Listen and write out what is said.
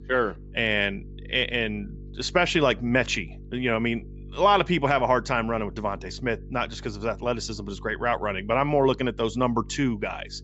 sure and and especially like Mechie. you know i mean a lot of people have a hard time running with devonte smith not just because of his athleticism but his great route running but i'm more looking at those number two guys